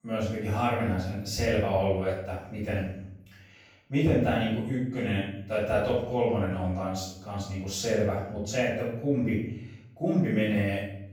myös jotenkin harvinaisen selvä ollut, että miten, miten tämä niinku ykkönen tai tämä top kolmonen on myös kans, kans niinku selvä. Mutta se, että kumpi, kumpi menee